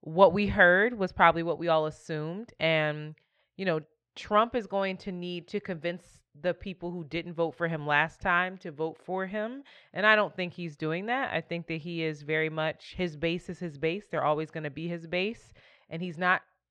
what we heard was probably what we all assumed and you know trump is going to need to convince the people who didn't vote for him last time to vote for him and i don't think he's doing that i think that he is very much his base is his base they're always going to be his base and he's not